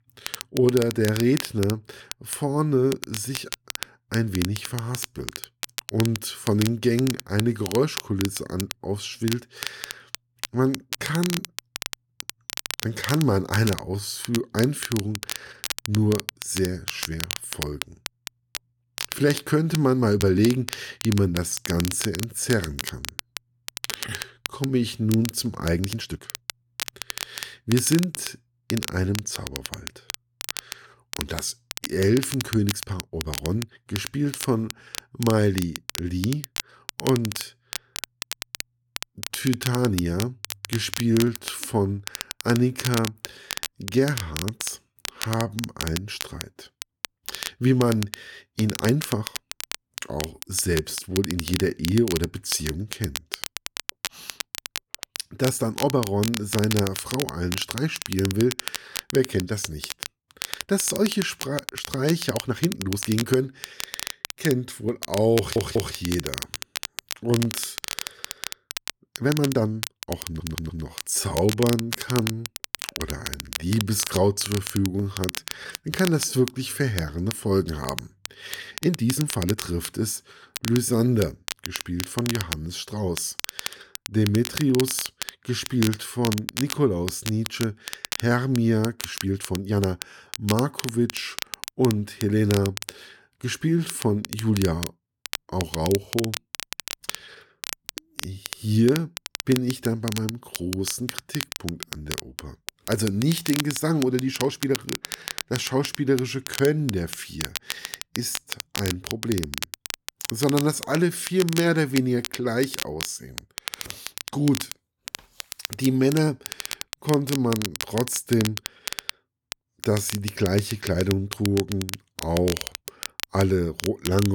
Oder der Redner vorne sich ein wenig verhaspelt. Und von den Gängen eine Geräuschkulisse an, ausschwillt, man kann, dann kann man einer Ausfü- Einführung nur sehr schwer folgen. Vielleicht könnte man mal überlegen, wie man das Ganze entzerren kann. Komme ich nun zum eigentlichen Stück. Wir sind in einem Zauberwald und das Elfenkönigspaar Oberon gespielt von Miley Lee und Titania gespielt von Annika Gerhards haben einen Streit, wie man ihn einfach auch selbst wohl in jeder Ehe oder Beziehung kennt. Dass dann Oberon seiner Frau einen Streit spielen will, wer kennt das nicht? Dass solche Spre- Streiche auch nach hinten losgehen können, kennt wohl auch jeder. Und wenn man dann auch noch zaubern kann oder ein Liebeskraut zur Verfügung hat, dann kann das wirklich verheerende Folgen haben. In diesem Falle trifft es Lysander, gespielt von Johannes Strauß. Demetrius, gespielt von Nikolaus Nietzsche, Hermia, gespielt von Jana Markovic und Helena, gespielt von Julia Auraucho. Hier bin ich dann bei meinem großen Kritikpunkt an der Oper. Also nicht den Gesang oder die Schauspieler, das schauspielerische Können der Vier, ist ein Problem sondern, dass alle vier mehr oder weniger gleich aussehen. Gut. Die Männer konnte man trotzdem, dass sie die gleiche Kleidung trugen, auch alle ro-